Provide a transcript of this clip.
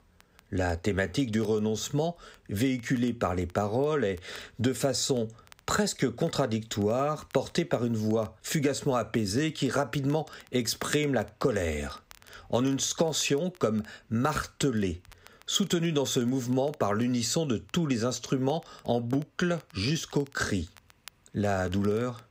La thématique du renoncement véhiculée par les paroles est, de façon presque contradictoire, portée par une voix fugacement apaisée qui rapidement exprime la colère, en une scansion comme martelée, soutenue dans ce mouvement par l'unisson de tous les instruments en boucle jusqu'au cri. La douleur